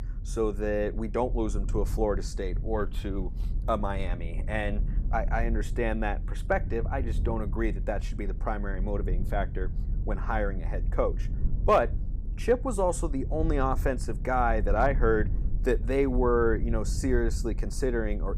so that we don't lose him to a Florida State or to a Miami. And I, I understand that perspective. I just don't agree that that should be the primary motivating factor when hiring a head coach. But Chip was also the only offensive guy that I heard that they were, you know, seriously considering or